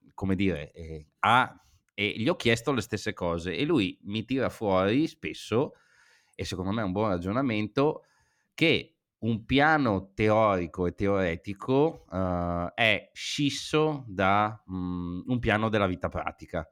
come dire, è, ha, e gli ho chiesto le stesse cose. E lui mi tira fuori spesso e secondo me è un buon ragionamento. Che un piano teorico e teoretico uh, è scisso da mh, un piano della vita pratica,